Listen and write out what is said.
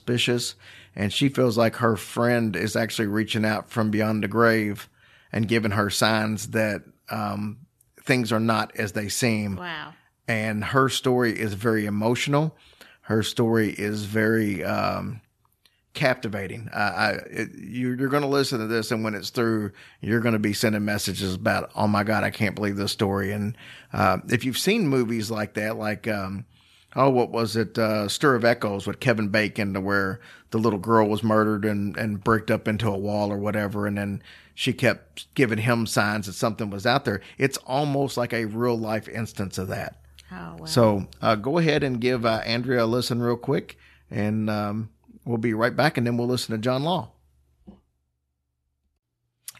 and she feels like her friend is actually reaching out from beyond the grave and giving her signs that, um, things are not as they seem. Wow. And her story is very emotional. Her story is very, um, captivating. Uh, I, it, you're going to listen to this and when it's through, you're going to be sending messages about, Oh my God, I can't believe this story. And, uh, if you've seen movies like that, like, um, oh what was it uh, stir of echoes with kevin bacon to where the little girl was murdered and, and bricked up into a wall or whatever and then she kept giving him signs that something was out there it's almost like a real life instance of that oh, wow. so uh, go ahead and give uh, andrea a listen real quick and um, we'll be right back and then we'll listen to john law